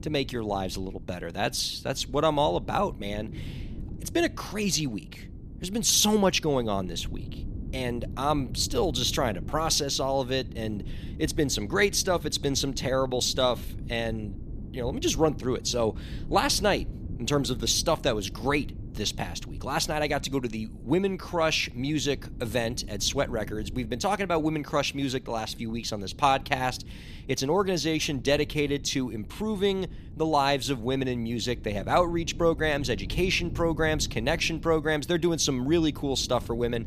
to make your lives a little better. That's that's what I'm all about, man. It's been a crazy week. There's been so much going on this week and I'm still just trying to process all of it and it's been some great stuff, it's been some terrible stuff and you know, let me just run through it. So, last night in terms of the stuff that was great, this past week last night i got to go to the women crush music event at sweat records we've been talking about women crush music the last few weeks on this podcast it's an organization dedicated to improving the lives of women in music they have outreach programs education programs connection programs they're doing some really cool stuff for women